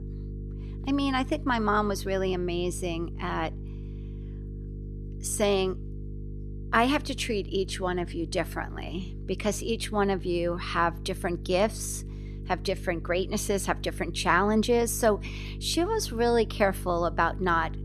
I mean, I think my mom was really amazing at saying, I have to treat each one of you differently because each one of you have different gifts, have different greatnesses, have different challenges. So she was really careful about not